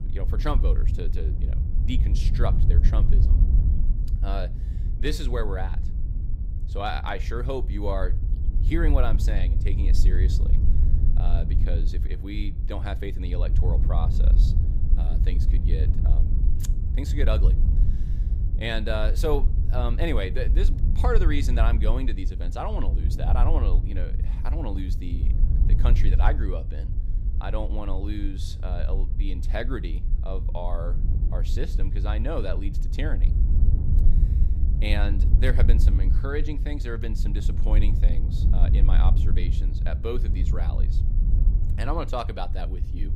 you know, for Trump voters to, to you know, deconstruct their Trumpism. Uh, this is where we're at. So I, I sure hope you are hearing what I'm saying and taking it seriously, uh, because if, if we don't have faith in the electoral process, uh, things could get um, things could get ugly. And uh, so um, anyway, th- this part of the reason that I'm going to these events. I don't want to lose that. I don't want to, you know, I don't want to lose the the country that I grew up in. I don't want to lose uh, the integrity of our, our system because I know that leads to tyranny. And there have been some encouraging things. There have been some disappointing things uh, in my observations at both of these rallies. And I want to talk about that with you